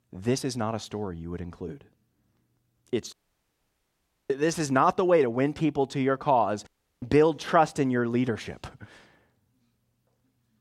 This is not a story you would include. It's This is not the way to win people to your cause build trust in your leadership.